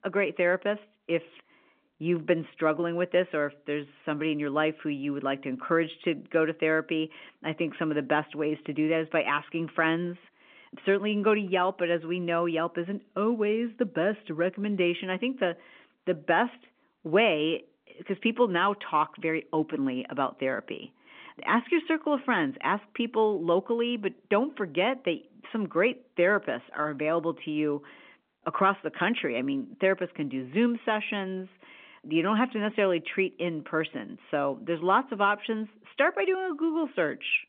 a great therapist if you've been struggling with this or if there's somebody in your life who you would like to encourage to go to therapy i think some of the best ways to do that is by asking friends certainly you can go to Yelp but as we know Yelp isn't always the best recommendation i think the the best way because people now talk very openly about therapy. Ask your circle of friends, ask people locally, but don't forget that some great therapists are available to you across the country. I mean, therapists can do Zoom sessions. You don't have to necessarily treat in person. So there's lots of options. Start by doing a Google search.